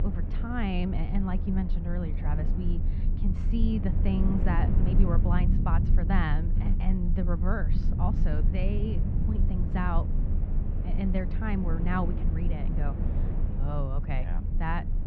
over time. And, and like you mentioned earlier, Travis, we can see the things that maybe were blind spots for them. Mm-hmm. And, and the reverse also, they point things out in their time where now we can read it and go, oh, okay, yeah. that